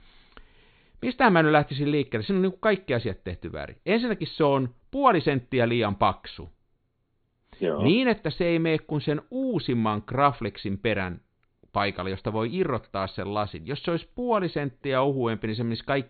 Mistä mä nyt lähtisin liikkeelle? Siinä on niin kuin kaikki asiat tehty väärin. Ensinnäkin se on puoli senttiä liian paksu. Joo. Niin, että se ei mene kuin sen uusimman Graflexin perän paikalle, josta voi irrottaa sen lasin. Jos se olisi puoli senttiä uhuempi, niin se menisi